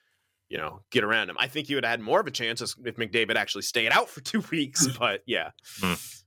you know, get around him. I think he would have had more of a chance if McDavid actually stayed out for 2 weeks, but yeah.